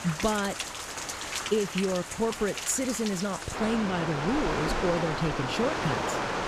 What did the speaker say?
But if your corporate citizen is not playing by the rules or they're taking shortcuts